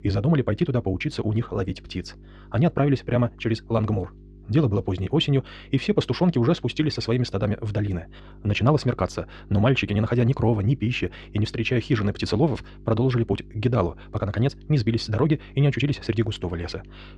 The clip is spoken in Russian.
и задумали пойти туда поучиться у них ловить птиц. Они отправились прямо через Лангмур. Дело было поздней осенью, и все пастушенки уже спустились со своими стадами в долины. Начинало смеркаться, но мальчики, не находя ни крова, ни пищи и не встречая хижины птицеловов, продолжили путь к Гедалу, пока, наконец, не сбились с дороги и не очутились среди густого леса.